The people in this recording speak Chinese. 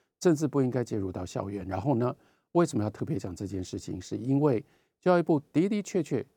，政治不应该介入到校园。然后呢，为什么要特别讲这件事情？是因为教育部的的确确